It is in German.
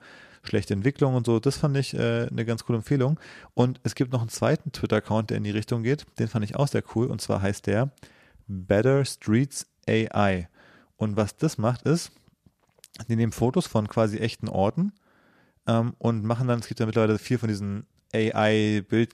schlechte Entwicklung und so. Das fand ich äh, eine ganz coole Empfehlung. Und es gibt noch einen zweiten Twitter-Account, der in die Richtung geht. Den fand ich auch sehr cool. Und zwar heißt der Better Streets AI. Und was das macht ist, die nehmen Fotos von quasi echten Orten ähm, und machen dann, es gibt ja mittlerweile vier von diesen